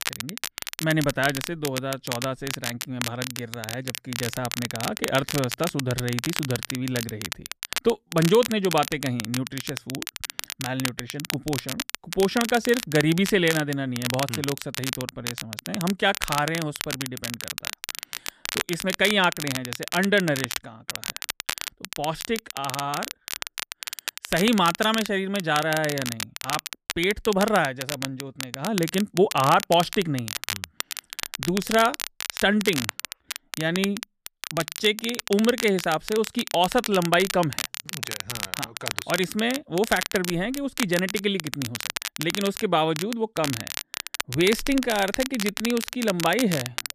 करेंगे मैंने बताया जैसे 2014 से इस रैंकिंग में भारत गिर रहा है जबकि जैसा आपने कहा कि अर्थव्यवस्था सुधर रही थी सुधरती हुई लग रही थी तो बंजोत ने जो बातें कही न्यूट्रिशियस फूड मेल न्यूट्रिशन कुपोषण कुपोषण का सिर्फ गरीबी से लेना देना नहीं है बहुत हुँ. से लोग सतही तौर पर ये समझते हैं हम क्या खा रहे हैं उस पर भी डिपेंड करता है तो इसमें कई आंकड़े हैं जैसे अंडर नरिश्ड का आंकड़ा है तो पौष्टिक आहार सही मात्रा में शरीर में जा रहा है या नहीं आप पेट तो भर रहा है जैसा ने कहा लेकिन वो आहार पौष्टिक नहीं है हुँ. दूसरा स्टंटिंग यानी बच्चे की उम्र के हिसाब से उसकी औसत लंबाई कम है हा, हा, का और इसमें वो फैक्टर भी है कि उसकी जेनेटिकली कितनी हो सकती है लेकिन उसके बावजूद वो कम है वेस्टिंग का अर्थ है कि जितनी उसकी लंबाई है